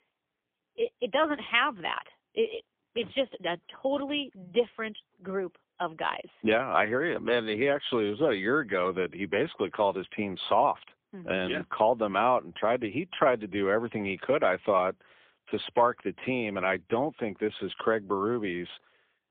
it, it doesn't have that. It, it it's just a totally different group of guys. Yeah, I hear you. And he actually it was about a year ago that he basically called his team soft. And yeah. called them out and tried to. He tried to do everything he could, I thought, to spark the team. And I don't think this is Craig Baruby's